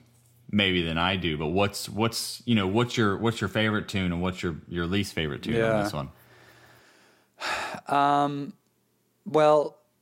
maybe than i do but what's what's you know what's your what's your favorite tune and what's your your least favorite tune yeah. on this one um well